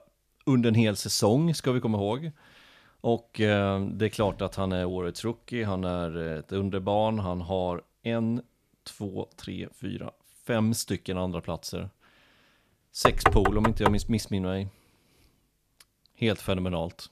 under en hel säsong, ska vi komma ihåg. Och eh, det är klart att han är årets rookie, han är ett underbarn, han har en, två, tre, fyra, fem stycken andra platser pool om inte jag missminner mig. Helt fenomenalt.